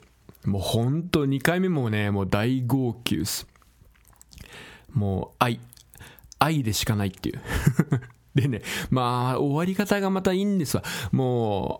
。もう本当、2回目もね、もう大号泣です。もう、愛。愛でしかないっていう。でね、まあ、終わり方がまたいいんですわ。もう